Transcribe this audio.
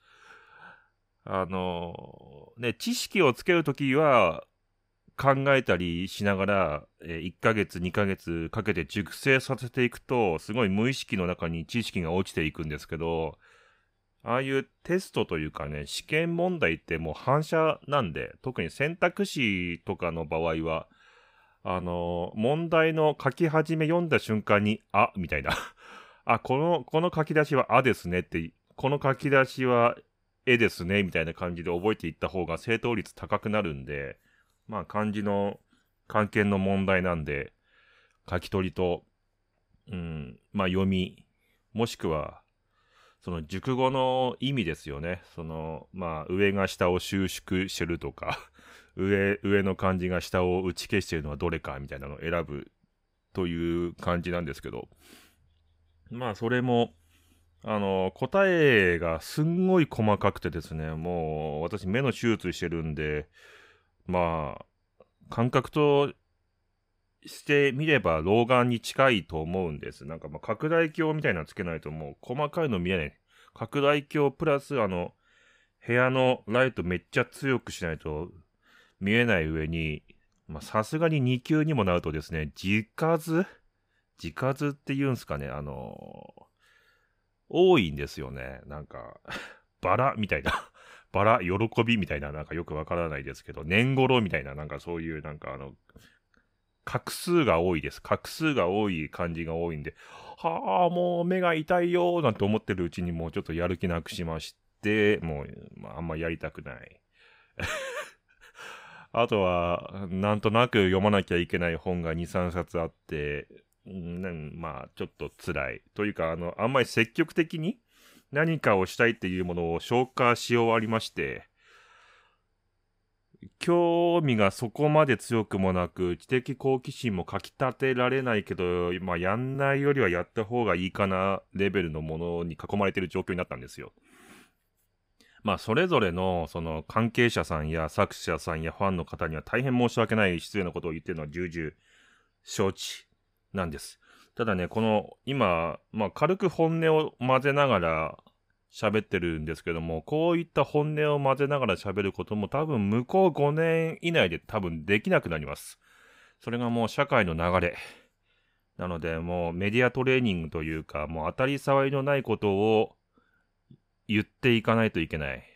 あの、ね、知識をつけるときは、考えたりしながらえ、1ヶ月、2ヶ月かけて熟成させていくと、すごい無意識の中に知識が落ちていくんですけど、ああいうテストというかね、試験問題ってもう反射なんで、特に選択肢とかの場合は、あの、問題の書き始め読んだ瞬間に、あ、みたいな 。あ、この、この書き出しはあですねって、この書き出しは、絵ですね、みたいな感じで覚えていった方が正答率高くなるんで、まあ漢字の関係の問題なんで、書き取りと、まあ読み、もしくは、その熟語の意味ですよね。その、まあ上が下を収縮してるとか、上、上の漢字が下を打ち消してるのはどれか、みたいなのを選ぶという感じなんですけど、まあそれも、あの、答えがすんごい細かくてですね、もう、私目の手術してるんで、まあ、感覚として見れば老眼に近いと思うんです。なんか拡大鏡みたいなつけないともう細かいの見えない。拡大鏡プラス、あの、部屋のライトめっちゃ強くしないと見えない上に、まあ、さすがに2級にもなるとですね、自家図自家図って言うんすかね、あの、多いんですよね。なんか、バラみたいな、バラ喜びみたいな、なんかよくわからないですけど、年頃みたいな、なんかそういう、なんかあの、画数が多いです。画数が多い感じが多いんで、はあ、もう目が痛いよなんて思ってるうちにもうちょっとやる気なくしまして、もう、あんまやりたくない。あとは、なんとなく読まなきゃいけない本が2、3冊あって、んまあ、ちょっと辛い。というか、あの、あんまり積極的に何かをしたいっていうものを消化し終わりまして、興味がそこまで強くもなく、知的好奇心もかき立てられないけど、まあ、やんないよりはやった方がいいかな、レベルのものに囲まれてる状況になったんですよ。まあ、それぞれの、その、関係者さんや作者さんやファンの方には大変申し訳ない、失礼なことを言ってるのは重々承知。なんです。ただね、この、今、まあ、軽く本音を混ぜながら喋ってるんですけども、こういった本音を混ぜながら喋ることも多分向こう5年以内で多分できなくなります。それがもう社会の流れ。なのでもうメディアトレーニングというか、もう当たり障りのないことを言っていかないといけない